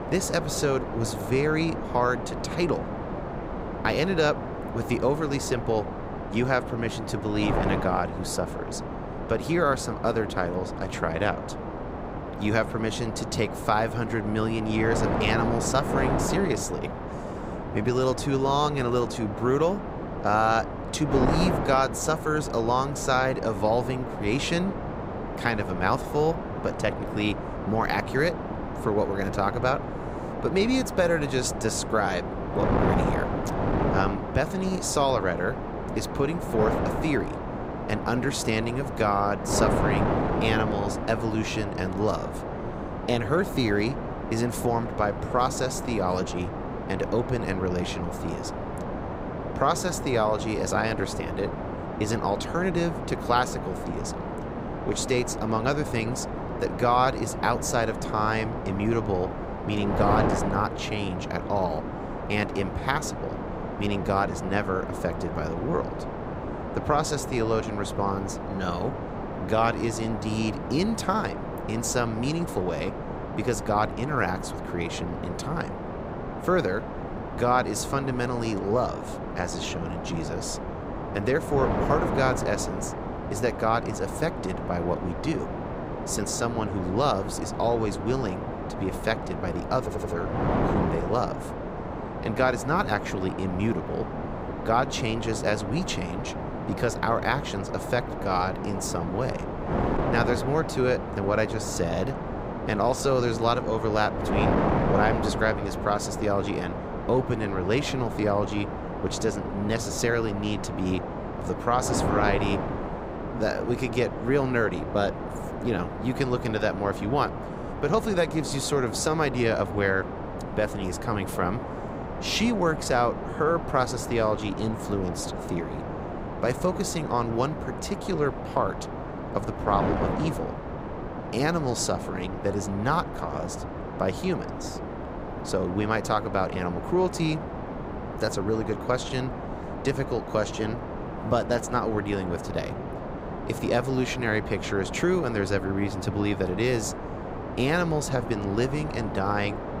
This episode was very hard to title. I ended up with the overly simple You have permission to believe in a God who suffers. But here are some other titles I tried out. You have permission to take 500 million years of animal suffering seriously. Maybe a little too long and a little too brutal. Uh, to believe God suffers alongside evolving creation, kind of a mouthful, but technically more accurate for what we're going to talk about. But maybe it's better to just describe what we're going to hear. Um, Bethany Soleretter is putting forth a theory, an understanding of God suffering. Animals, evolution, and love, and her theory is informed by process theology and open and relational theism. Process theology, as I understand it, is an alternative to classical theism, which states, among other things, that God is outside of time, immutable, meaning God does not change at all, and impassable, meaning God is never affected by the world. The process theologian responds, no. God is indeed in time in some meaningful way because God interacts with creation in time. Further, God is fundamentally love, as is shown in Jesus, and therefore part of God's essence is that God is affected by what we do, since someone who loves is always willing to be affected by the other whom they love. And God is not actually immutable, God changes as we change because our actions affect God in some way. Now there's more to it than what I just said. And also there's a lot of overlap between what I'm describing as process theology and open and relational theology, which doesn't necessarily need to be of the process variety that we could get real nerdy, but you know, you can look into that more if you want. But hopefully that gives you sort of some idea of where Bethany is coming from. She works out her process theology influenced theory by focusing on one particular part of the problem of evil, animal suffering that is not caused by humans. So, we might talk about animal cruelty. That's a really good question, difficult question, but that's not what we're dealing with today. If the evolutionary picture is true, and there's every reason to believe that it is, animals have been living and dying